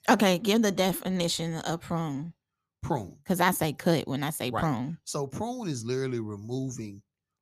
Okay, give the definition of prune. Prune, because I say cut when I say right. prune. So prune is literally removing